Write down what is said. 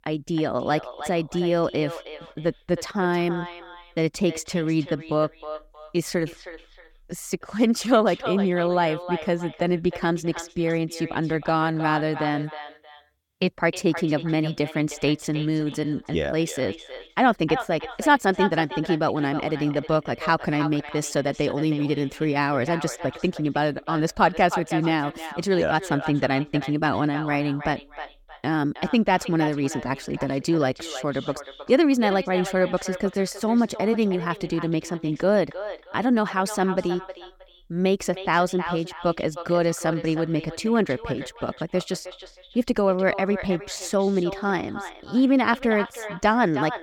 ideal. Like it's ideal if the, the time... That it takes to read the book is sort of sequential, like in your life, because it, then it becomes an experience you've undergone rather than it partaking of many different states and moods and, and yeah. places. I don't think it's like, it's not something that I'm thinking about when I'm editing the book. Like, how can I make this so that they only read it in three hours? I'm just like thinking about it on this podcast with you now. It's really yeah. not something that I'm thinking about when I'm writing, but. Um, I think that's one of the reasons actually that I do like shorter books. The other reason I like writing shorter books is because there's so much editing you have to do to make something good. I don't know how somebody makes a thousand page book as good as somebody would make a 200 page book. Like there's just, you have to go over every page so many times, even after it's done, like